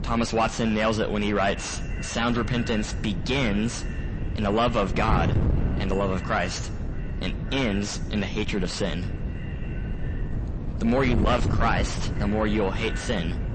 Thomas Watson nails it when he writes Sound repentance begins in a love of God. And the love of Christ and ends in the hatred of sin. The more you love Christ, the more you'll hate sin.